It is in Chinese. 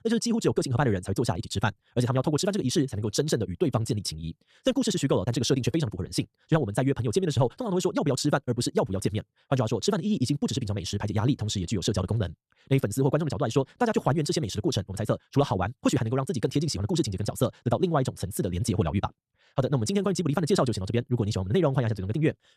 那就是几乎只有个性合拍的人才会坐下来一起吃饭，而且他们要透过吃饭这个仪式才能够真正的与对方建立情谊。虽然故事是虚构了，但这个设定却非常的符合人性。就像我们在约朋友见面的时候，通常都会说要不要吃饭，而不是要不要见面。换句话说，吃饭的意义已经不只是品尝美食、排解压力，同时也具有社交的功能。对于粉丝或观众的角度来说，大家去还原这些美食的过程，我们猜测除了好玩，或许还能够让自己更贴近喜欢的故事情节跟角色，得到另外一种层次的连接或疗愈吧。好的，那我们今天关于吉卜力饭的介绍就先到这边。如果你喜欢我们的内容，欢迎按下最终的订阅